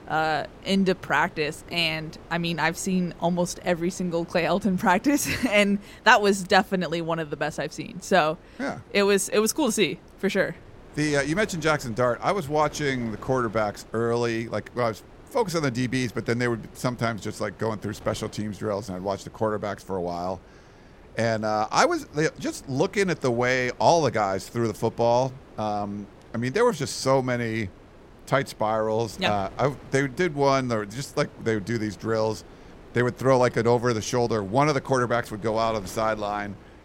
uh, into practice, and I mean, I've seen almost every single Clay Elton practice, and that was definitely one of the best I've seen. So, yeah, it was it was cool to see for sure. The uh, you mentioned Jackson Dart. I was watching the quarterbacks early, like well, I was focused on the DBs, but then they would sometimes just like going through special teams drills, and I'd watch the quarterbacks for a while. And uh I was you know, just looking at the way all the guys threw the football. um, I mean, there was just so many. Tight spirals. Yep. Uh, I, they did one. Or just like they would do these drills, they would throw like it over the shoulder. One of the quarterbacks would go out on the sideline